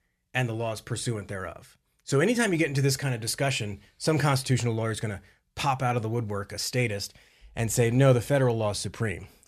and the laws pursuant thereof. So, anytime you get into this kind of discussion, some constitutional lawyer is going to pop out of the woodwork, a statist, and say, "No, the federal law is supreme."